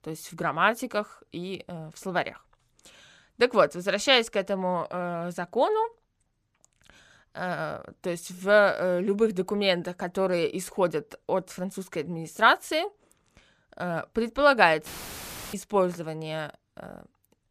то есть в грамматиках и э, в словарях. Так вот, возвращаясь к этому э, закону, э, то есть в э, любых документах, которые исходят от французской администрации, э, предполагается использование... Э,